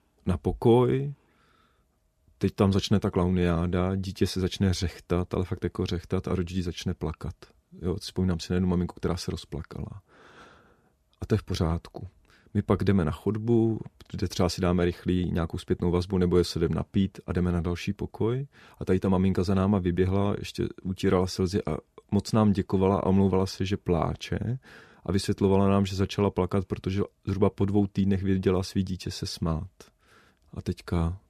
na pokoj, teď tam začne ta klauniáda, dítě se začne řechtat, ale fakt jako řechtat, a rodič začne plakat. Jo, vzpomínám si na jednu maminku, která se rozplakala. A to je v pořádku. My pak jdeme na chodbu, kde třeba si dáme rychlý nějakou zpětnou vazbu, nebo je sedem napít a jdeme na další pokoj. A tady ta maminka za náma vyběhla, ještě utírala slzy a moc nám děkovala a omlouvala se, že pláče. A vysvětlovala nám, že začala plakat, protože zhruba po dvou týdnech věděla svý dítě se smát. A teďka